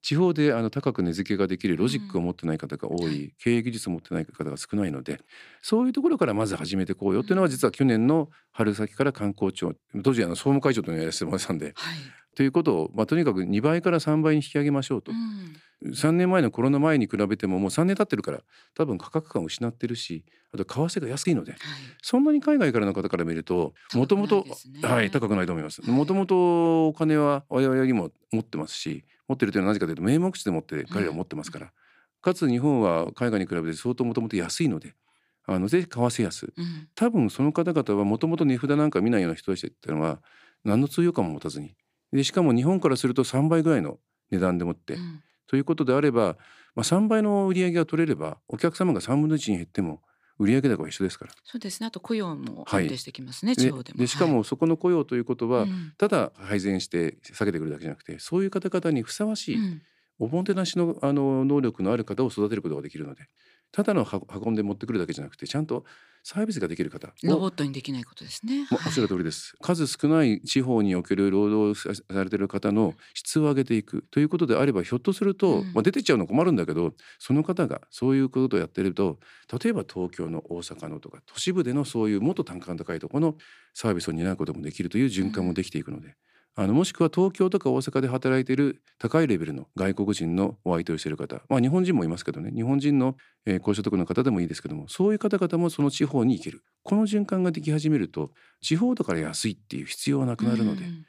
地方であの高く値付けができるロジックを持ってない方が多い、うん、経営技術を持ってない方が少ないので、はい、そういうところからまず始めていこうよと、うん、いうのは実は去年の春先から観光庁当時は総務会長というのやらせてもらったので、はい、ということを、まあ、とにかく2倍から3倍に引き上げましょうと、うん、3年前のコロナ前に比べてももう3年経ってるから多分価格感を失ってるしあと為替が安いので、はい、そんなに海外からの方から見るともともと高くないと思います。も、はい、お金は我々に持ってますし持ってるというのは何かとというと名目値で持って彼持っっててらますから、うんうん、かつ日本は海外に比べて相当もともと安いのでぜひ為替安多分その方々はもともと値札なんか見ないような人としてってのは何の通用感も持たずにでしかも日本からすると3倍ぐらいの値段でもって、うん、ということであれば、まあ、3倍の売り上げが取れればお客様が3分の1に減っても。売上高は一緒でですすからそうですねあと雇用もしかもそこの雇用ということは、はい、ただ配膳して避けてくるだけじゃなくて、うん、そういう方々にふさわしいお盆てなしの,あの能力のある方を育てることができるのでただの運んで持ってくるだけじゃなくてちゃんとサービスがでででききる方ロボットにできないことですね、はい、もう通りです数少ない地方における労働されている方の質を上げていくということであればひょっとすると、まあ、出てっちゃうの困るんだけど、うん、その方がそういうことをやってると例えば東京の大阪のとか都市部でのそういうもっと単価の高いところのサービスを担うこともできるという循環もできていくので。うんあのもしくは東京とか大阪で働いている高いレベルの外国人のお相手をしている方まあ日本人もいますけどね日本人の高所得の方でもいいですけどもそういう方々もその地方に行けるこの循環ができ始めると地方だから安いっていう必要はなくなるので、